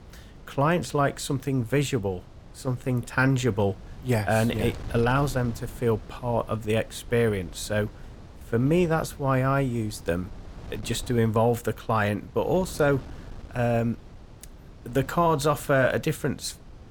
clients like something visual, something tangible. Yes. And yeah. it allows them to feel part of the experience. So for me, that's why I use them, just to involve the client. But also, um, the cards offer a different